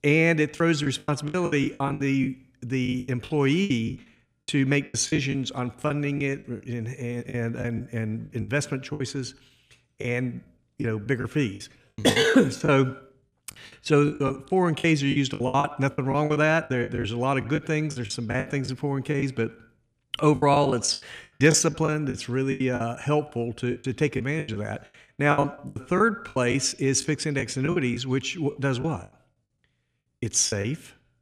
and it throws the responsibility on the the employee. To make decisions on funding it and, and, and, and investment choices and you know bigger fees, mm-hmm. so so foreign uh, K's are used a lot. Nothing wrong with that. There, there's a lot of good things. There's some bad things in foreign K's, but overall, it's disciplined. It's really uh, helpful to, to take advantage of that. Now, the third place is fixed index annuities, which w- does what? It's safe.